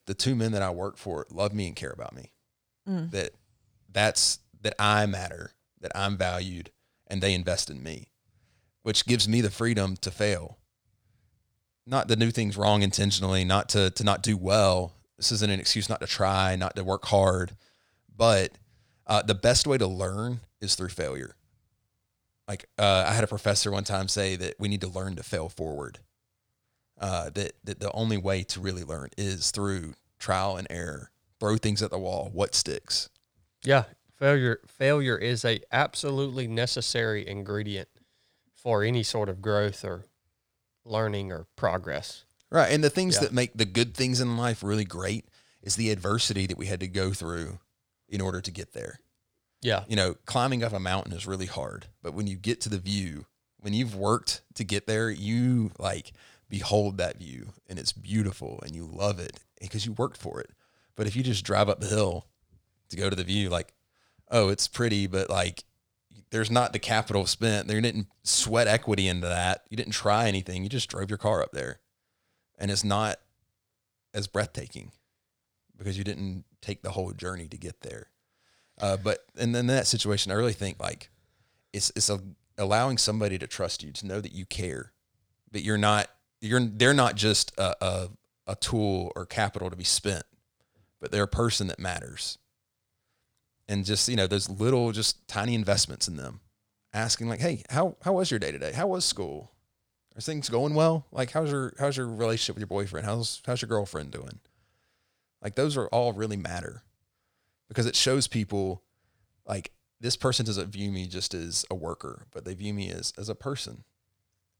the two men that i work for love me and care about me mm. that that's that i matter that i'm valued and they invest in me which gives me the freedom to fail not to do things wrong intentionally not to, to not do well this isn't an excuse not to try not to work hard but uh, the best way to learn is through failure like uh, i had a professor one time say that we need to learn to fail forward uh, that that the only way to really learn is through trial and error, throw things at the wall, what sticks yeah failure failure is a absolutely necessary ingredient for any sort of growth or learning or progress, right, and the things yeah. that make the good things in life really great is the adversity that we had to go through in order to get there, yeah, you know climbing up a mountain is really hard, but when you get to the view when you've worked to get there, you like behold that view and it's beautiful and you love it because you worked for it. But if you just drive up the hill to go to the view, like, oh, it's pretty, but like there's not the capital spent. There you didn't sweat equity into that. You didn't try anything. You just drove your car up there. And it's not as breathtaking because you didn't take the whole journey to get there. Uh but and then in that situation I really think like it's it's a, allowing somebody to trust you to know that you care. But you're not you're, they're not just a, a, a tool or capital to be spent, but they're a person that matters. And just you know, those little just tiny investments in them, asking like, "Hey, how, how was your day today? How was school? Are things going well? Like, how's your how's your relationship with your boyfriend? How's how's your girlfriend doing? Like, those are all really matter, because it shows people like this person doesn't view me just as a worker, but they view me as as a person.